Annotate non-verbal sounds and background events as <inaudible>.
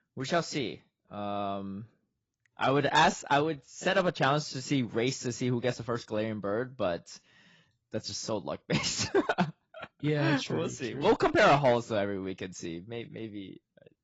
we shall see. Um I would ask, I would set up a challenge to see race to see who gets the first Galarian bird, but that's just so luck based. <laughs> yeah, true, we'll see. True. We'll compare our hauls every so week and see. Maybe, maybe